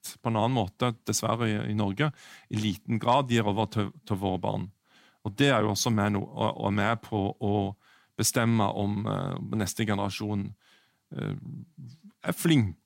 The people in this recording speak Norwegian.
på en annen måte, dessverre i, i Norge, i liten grad gir over til, til våre barn. Og Det er jo også med, nå, og, og med på å bestemme om eh, neste generasjon eh, er